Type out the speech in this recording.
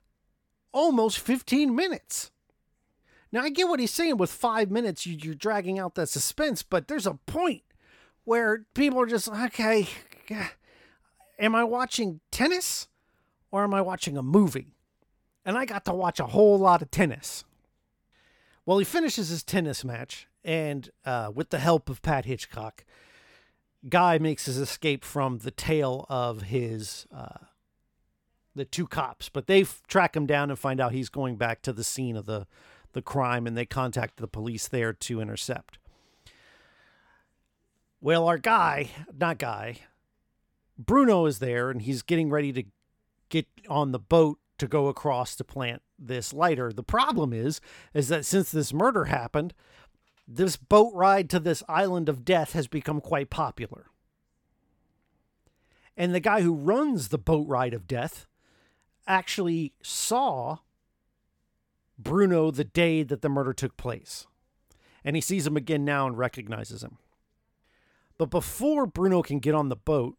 almost fifteen minutes. Now I get what he's saying with five minutes, you're dragging out that suspense, but there's a point where people are just okay. Am I watching tennis or am I watching a movie? And I got to watch a whole lot of tennis. Well, he finishes his tennis match, and uh, with the help of Pat Hitchcock guy makes his escape from the tail of his uh the two cops but they f- track him down and find out he's going back to the scene of the the crime and they contact the police there to intercept well our guy not guy bruno is there and he's getting ready to get on the boat to go across to plant this lighter the problem is is that since this murder happened this boat ride to this island of death has become quite popular. And the guy who runs the boat ride of death actually saw Bruno the day that the murder took place. And he sees him again now and recognizes him. But before Bruno can get on the boat,